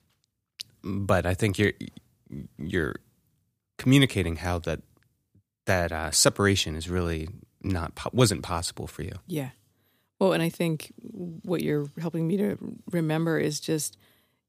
But I think you're you're communicating how that that uh, separation is really not po- wasn't possible for you. Yeah. Well, and I think what you're helping me to remember is just